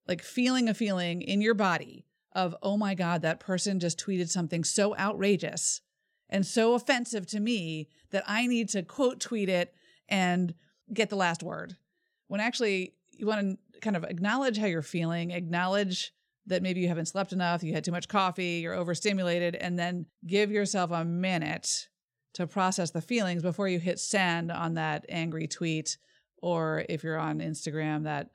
like, feeling a feeling in your body of, oh my God, that person just tweeted something so outrageous and so offensive to me that I need to quote tweet it and get the last word. When actually, you want to kind of acknowledge how you're feeling, acknowledge that maybe you haven't slept enough, you had too much coffee, you're overstimulated, and then give yourself a minute to process the feelings before you hit send on that angry tweet. Or if you're on Instagram, that